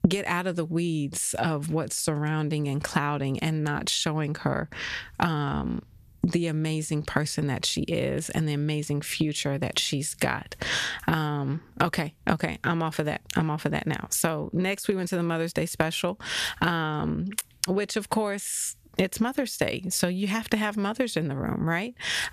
get out of the weeds of what's surrounding and clouding and not showing her. Um, the amazing person that she is and the amazing future that she's got. Um okay, okay, I'm off of that. I'm off of that now. So next we went to the Mother's Day special um which of course it's mother's day so you have to have mothers in the room right